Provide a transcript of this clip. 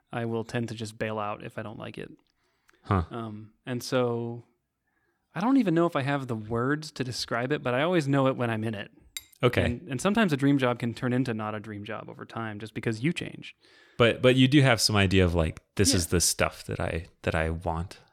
I will tend to just bail out if I don't like it. Huh. Um, and so, I don't even know if I have the words to describe it, but I always know it when I'm in it. Okay. And, and sometimes a dream job can turn into not a dream job over time, just because you change. But but you do have some idea of like this yeah. is the stuff that I that I want.